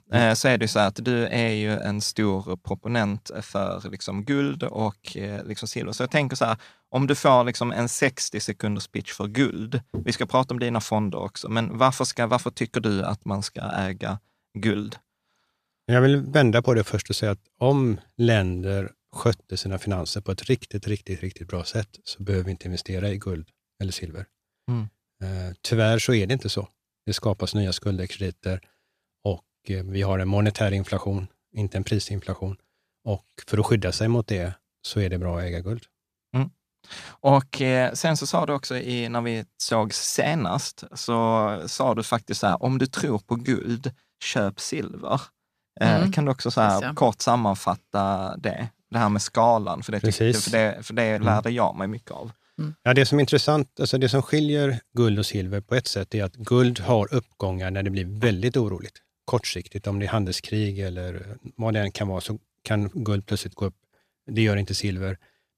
eh, så är det ju så här att du är ju en stor proponent för liksom guld och liksom silver. Så jag tänker så här, om du får liksom en 60 sekunders pitch för guld, vi ska prata om dina fonder också, men varför, ska, varför tycker du att man ska äga guld? Jag vill vända på det först och säga att om länder skötte sina finanser på ett riktigt, riktigt, riktigt bra sätt, så behöver vi inte investera i guld eller silver. Mm. Tyvärr så är det inte så. Det skapas nya skulder, och vi har en monetär inflation, inte en prisinflation. Och för att skydda sig mot det så är det bra att äga guld. Mm. Och sen så sa du också i, när vi såg senast, så sa du faktiskt så här, om du tror på guld, köp silver. Mm. Kan du också så här Visst, ja. kort sammanfatta det? Det här med skalan, för det, för det, för det, för det mm. lärde jag mig mycket av. Mm. Ja, det som är intressant, alltså det som skiljer guld och silver på ett sätt är att guld har uppgångar när det blir väldigt oroligt kortsiktigt. Om det är handelskrig eller vad det än kan vara, så kan guld plötsligt gå upp. Det gör inte silver.